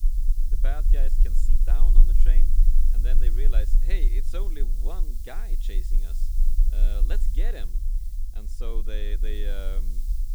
the bad guys can see down on the train, and then they realize, hey, it's only one guy chasing us. Uh, let's get him, and so they they. Um,